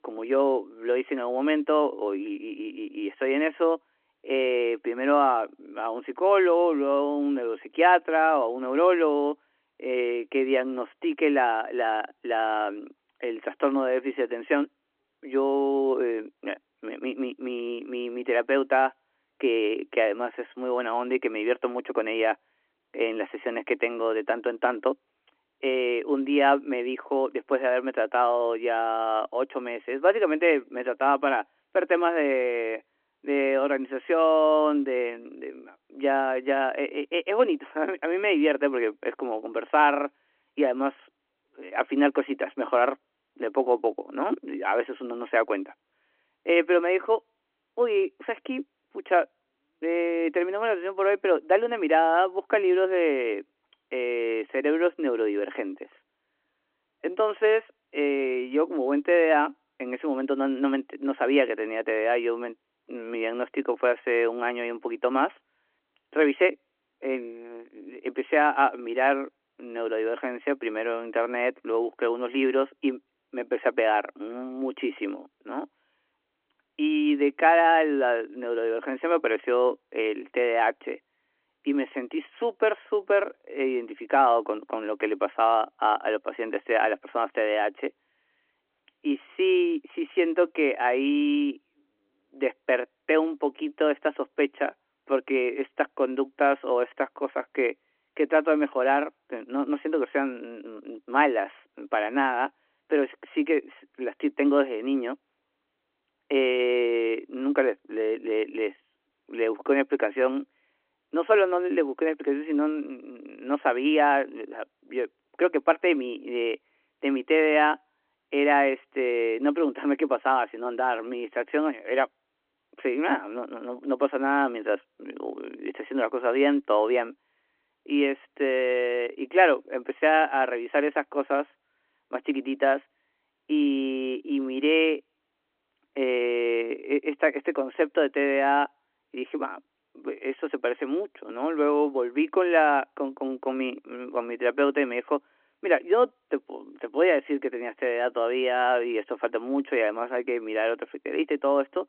como yo lo hice en algún momento, o y, y, y estoy en eso: eh, primero a, a un psicólogo, luego a un neuropsiquiatra o a un neurólogo eh, que diagnostique la, la, la, el trastorno de déficit de atención. Yo. Eh, mi, mi, mi, mi, mi terapeuta que, que además es muy buena onda y que me divierto mucho con ella en las sesiones que tengo de tanto en tanto eh, un día me dijo después de haberme tratado ya ocho meses básicamente me trataba para ver temas de, de organización de, de ya ya eh, eh, es bonito a mí me divierte porque es como conversar y además afinar cositas mejorar de poco a poco no y a veces uno no se da cuenta eh, pero me dijo, oye, ¿sabes qué? Pucha, eh, terminamos la sesión por hoy, pero dale una mirada, busca libros de eh, cerebros neurodivergentes. Entonces, eh, yo como buen TDA, en ese momento no, no, me, no sabía que tenía TDA, yo me, mi diagnóstico fue hace un año y un poquito más. Revisé, el, empecé a mirar neurodivergencia, primero en internet, luego busqué algunos libros y me empecé a pegar muchísimo, ¿no? Y de cara a la neurodivergencia me apareció el TDAH y me sentí súper, super identificado con, con lo que le pasaba a, a los pacientes, a las personas TDAH. Y sí, sí siento que ahí desperté un poquito esta sospecha porque estas conductas o estas cosas que, que trato de mejorar, no, no siento que sean malas para nada, pero sí que las tengo desde niño. Eh, nunca les le, le, le, le busqué una explicación, no solo no les busqué una explicación, sino no sabía. Yo creo que parte de mi, de, de mi TDA era este, no preguntarme qué pasaba, sino andar. Mi distracción era: Sí, nada, no, no, no pasa nada mientras uh, esté haciendo las cosas bien, todo bien. Y, este, y claro, empecé a revisar esas cosas más chiquititas y, y miré. Eh, esta, este concepto de TDA, y dije, ma, eso se parece mucho. ¿no? Luego volví con, la, con, con, con, mi, con mi terapeuta y me dijo: Mira, yo te, te podía decir que tenías TDA todavía y esto falta mucho, y además hay que mirar otra fecha todo esto,